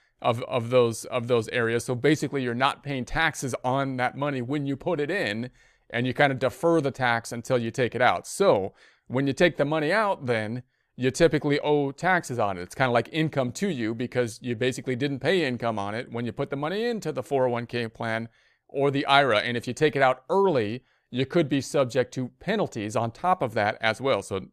of, of those of those areas so basically you're not paying taxes on that money when you put it in and you kind of defer the tax until you take it out so when you take the money out then you typically owe taxes on it it's kind of like income to you because you basically didn't pay income on it when you put the money into the 401k plan or the ira and if you take it out early you could be subject to penalties on top of that as well so